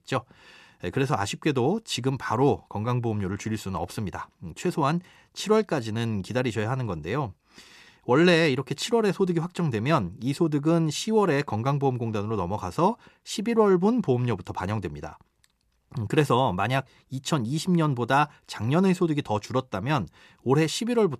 그래서 아쉽게도 지금 바로 건강보험료를 줄일 수는 없습니다. 최소한 7월까지는 기다리셔야 하는 건데요. 원래 이렇게 7월에 소득이 확정되면, 이 소득은 10월에 건강보험공단으로 넘어가서 11월 분 보험료부터 반영됩니다. 그래서 만약 2020년보다 작년의 소득이 더 줄었다면, 올해